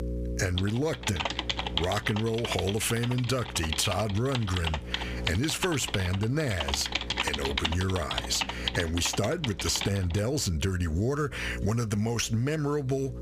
and reluctant. Rock and Roll Hall of Fame inductee Todd Rundgren and his first band, the Naz, and Open Your Eyes. And we start with the Standells and Dirty Water, one of the most memorable